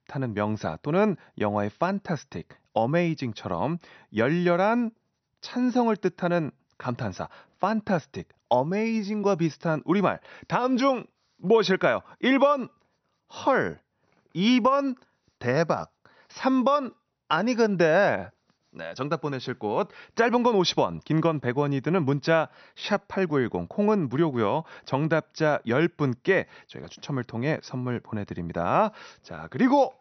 명사 또는 영화의 (fantastic) 어메이징처럼 열렬한 찬성을 뜻하는 감탄사 (fantastic) 어메이징과 비슷한 우리말 다음 중 무엇일까요 (1번) 헐 (2번) 대박 (3번) 아니 근데 네, 정답 보내실 곳 짧은 건 50원, 긴건 100원이 드는 문자 #8910 콩은 무료고요. 정답자 1 0 분께 저희가 추첨을 통해 선물 보내드립니다. 자, 그리고